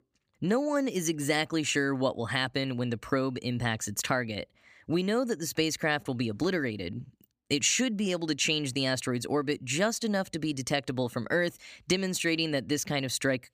no one is exactly sure what will happen when the probe impacts its target. We know that the spacecraft will be obliterated. It should be able to change the asteroid's orbit just enough to be detectable from Earth, demonstrating that this kind of strike